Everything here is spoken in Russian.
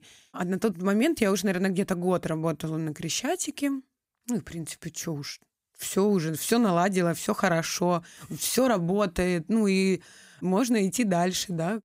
А на тот момент я уже, наверное, где-то год работала на крещатике. Ну, и, в принципе, что уж, все уже, все наладило, все хорошо, все работает, ну и можно идти дальше, да?